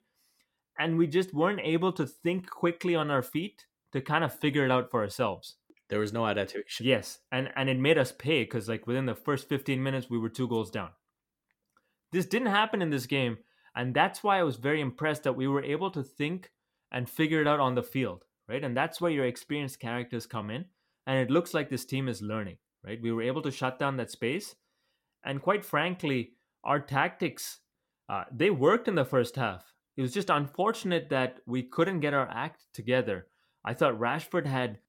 and we just weren't able to think quickly on our feet to kind of figure it out for ourselves. There was no adaptation. Yes, and and it made us pay because like within the first 15 minutes we were two goals down. This didn't happen in this game and that's why i was very impressed that we were able to think and figure it out on the field right and that's where your experienced characters come in and it looks like this team is learning right we were able to shut down that space and quite frankly our tactics uh, they worked in the first half it was just unfortunate that we couldn't get our act together i thought rashford had